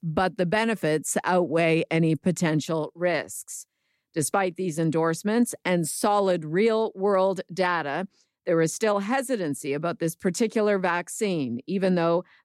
but the benefits outweigh any potential risks. Despite these endorsements and solid real world data, there is still hesitancy about this particular vaccine, even though